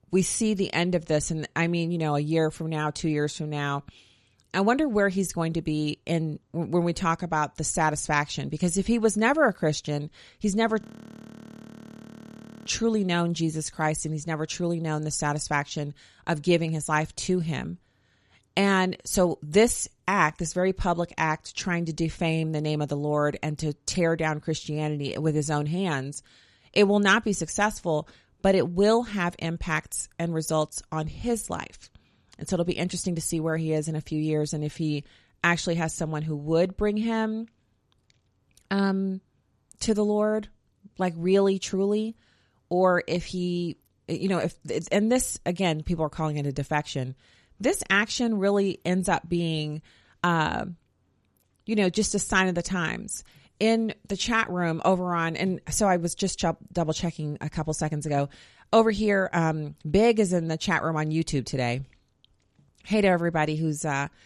we see the end of this, and I mean, you know, a year from now, two years from now, I wonder where he's going to be in when we talk about the satisfaction, because if he was never a Christian, he's never truly known Jesus Christ and he's never truly known the satisfaction of giving his life to him. And so this act, this very public act, trying to defame the name of the Lord and to tear down Christianity with his own hands, it will not be successful, but it will have impacts and results on his life. And so it'll be interesting to see where he is in a few years and if he actually has someone who would bring him um, to the Lord, like really, truly, or if he, you know, if it's in this, again, people are calling it a defection. This action really ends up being, uh, you know, just a sign of the times in the chat room over on and so I was just ch- double checking a couple seconds ago. Over here. Um, Big is in the chat room on YouTube today. Hey to everybody who's, uh,